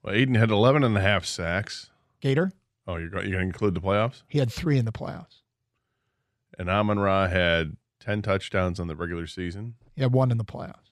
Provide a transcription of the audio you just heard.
Well, Aiden had 11 and a half sacks. Gator? Oh, you're going to include the playoffs? He had three in the playoffs. And Amon Ra had 10 touchdowns on the regular season? Yeah, one in the playoffs.